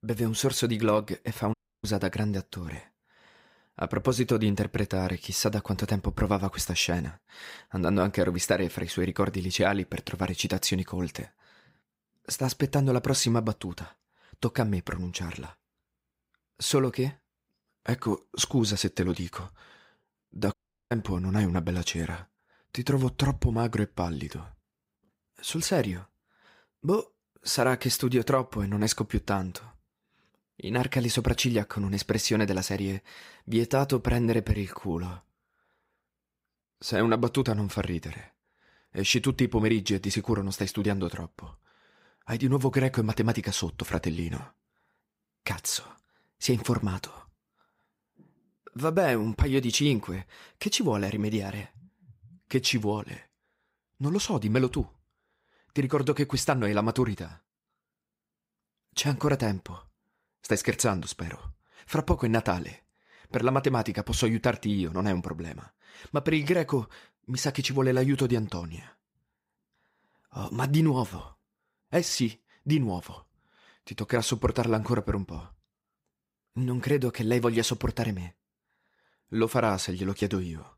beve un sorso di glog e fa una pausa da grande attore. A proposito di interpretare, chissà da quanto tempo provava questa scena, andando anche a rovistare fra i suoi ricordi liceali per trovare citazioni colte. Sta aspettando la prossima battuta. Tocca a me pronunciarla. Solo che... Ecco, scusa se te lo dico. Da tempo non hai una bella cera. Ti trovo troppo magro e pallido. Sul serio? Boh, sarà che studio troppo e non esco più tanto. Inarca le sopracciglia con un'espressione della serie... Vietato prendere per il culo. Se è una battuta non fa ridere. Esci tutti i pomeriggi e di sicuro non stai studiando troppo. Hai di nuovo greco e matematica sotto, fratellino. Cazzo. Si è informato. Vabbè, un paio di cinque. Che ci vuole a rimediare? Che ci vuole? Non lo so, dimmelo tu. Ti ricordo che quest'anno è la maturità. C'è ancora tempo. Stai scherzando, spero. Fra poco è Natale. Per la matematica posso aiutarti io, non è un problema. Ma per il greco mi sa che ci vuole l'aiuto di Antonia. Oh, ma di nuovo. Eh sì, di nuovo. Ti toccherà sopportarla ancora per un po'. Non credo che lei voglia sopportare me. Lo farà se glielo chiedo io.